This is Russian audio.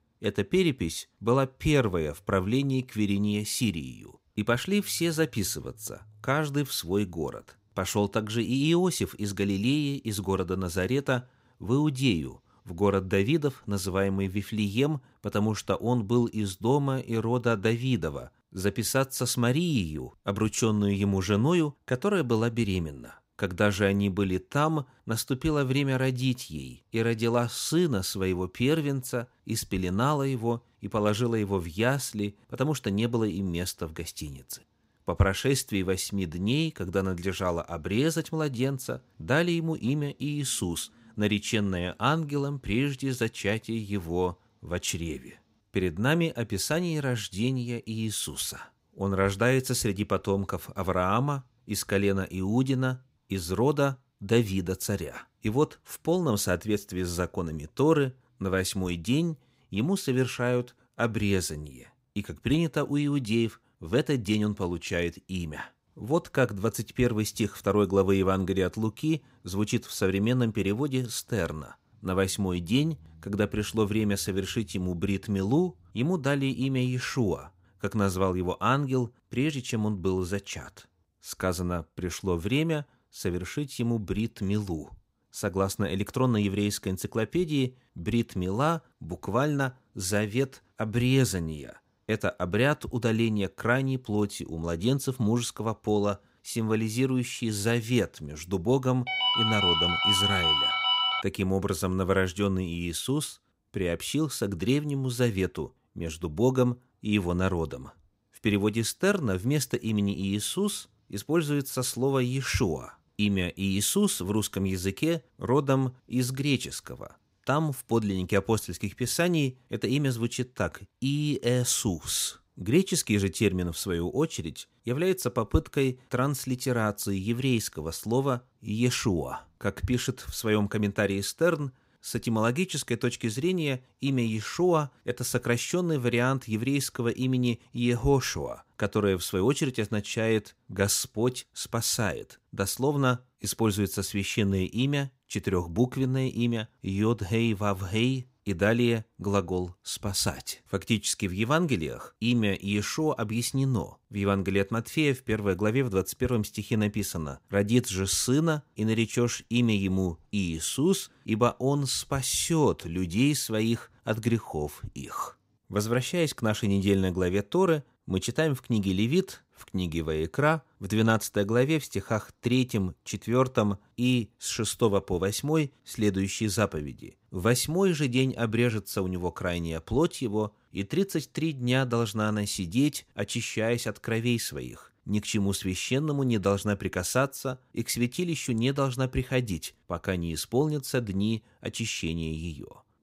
Эта перепись была первая в правлении к верине Сирию. И пошли все записываться, каждый в свой город. Пошел также и Иосиф из Галилеи, из города Назарета, в Иудею, в город Давидов, называемый Вифлием, потому что он был из дома и рода Давидова, записаться с Марией, обрученную ему женою, которая была беременна. Когда же они были там, наступило время родить ей, и родила сына своего первенца, и спеленала его, и положила его в ясли, потому что не было им места в гостинице. По прошествии восьми дней, когда надлежало обрезать младенца, дали ему имя Иисус, нареченное ангелом прежде зачатия его в очреве. Перед нами описание рождения Иисуса. Он рождается среди потомков Авраама, из колена Иудина, из рода Давида царя. И вот в полном соответствии с законами Торы, на восьмой день ему совершают обрезание. И как принято у иудеев, в этот день он получает имя. Вот как 21 стих 2 главы Евангелия от Луки звучит в современном переводе Стерна. На восьмой день, когда пришло время совершить ему бритмилу, ему дали имя Иешуа, как назвал его ангел, прежде чем он был зачат. Сказано, пришло время совершить ему бритмилу. Согласно электронной еврейской энциклопедии, бритмила буквально завет обрезания. Это обряд удаления крайней плоти у младенцев мужского пола, символизирующий завет между Богом и народом Израиля. Таким образом новорожденный Иисус приобщился к Древнему завету между Богом и его народом. В переводе Стерна вместо имени Иисус используется слово Иешуа. Имя Иисус в русском языке родом из греческого. Там в подлиннике апостольских писаний это имя звучит так. Иисус. Греческий же термин, в свою очередь, является попыткой транслитерации еврейского слова «Ешуа». Как пишет в своем комментарии Стерн, с этимологической точки зрения имя Ешуа – это сокращенный вариант еврейского имени Егошуа, которое, в свою очередь, означает «Господь спасает». Дословно используется священное имя, четырехбуквенное имя, Йодгей Вавгей, и далее глагол «спасать». Фактически в Евангелиях имя Иешо объяснено. В Евангелии от Матфея в первой главе в 21 стихе написано «Родит же сына, и наречешь имя ему Иисус, ибо он спасет людей своих от грехов их». Возвращаясь к нашей недельной главе Торы, мы читаем в книге Левит, в книге Ваекра, в 12 главе, в стихах 3, 4 и с 6 по 8 следующие заповеди. В восьмой же день обрежется у него крайняя плоть его, и 33 дня должна она сидеть, очищаясь от кровей своих. Ни к чему священному не должна прикасаться, и к святилищу не должна приходить, пока не исполнятся дни очищения ее».